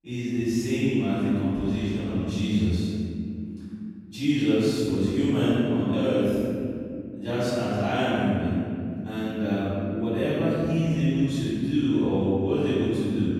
is the same as the composition of Jesus. Jesus was human on earth just as I am human and uh, whatever He is able to do or was able to do